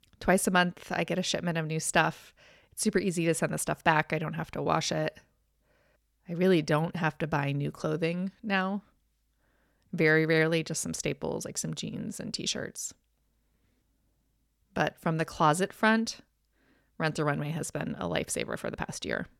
Twice a month, I get a shipment of new stuff. It's super easy to send the stuff back. I don't have to wash it. I really don't have to buy new clothing now. Very rarely, just some staples like some jeans and t shirts. But from the closet front, Rental Runway has been a lifesaver for the past year.